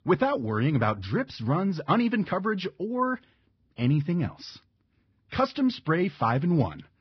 without worrying about drips runs uneven coverage or anything else custom spray 5 and 1